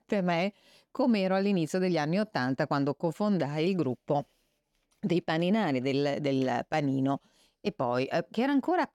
me, come ero all'inizio degli anni Ottanta quando cofondai il gruppo dei paninari del, del Panino, e poi, eh, che era ancora